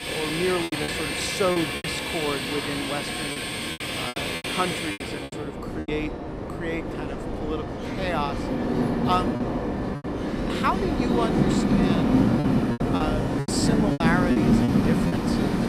or merely to sort of sow discord within Western uh, countries and sort of create create kind of political chaos. Um, how do you understand uh, the similarities and differences